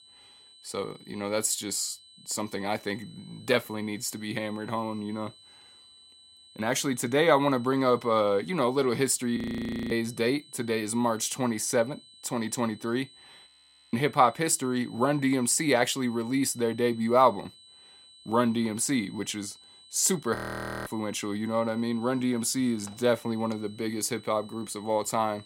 so you know that's just something i think definitely needs to be hammered home you know and actually today i want to bring up a uh, you know a little history today's date today is march 27th 2023 in hip-hop history run dmc actually released their debut album Run D.M.C., which is super influential. You know what I mean. Run D.M.C. is definitely one of the biggest hip hop groups of all time.